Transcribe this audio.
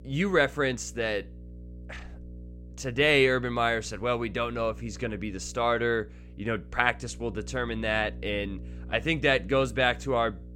you referenced that today, Urban Meyer said, well, we don't know if he's going to be the starter you know practice will determine that and i think that goes back to our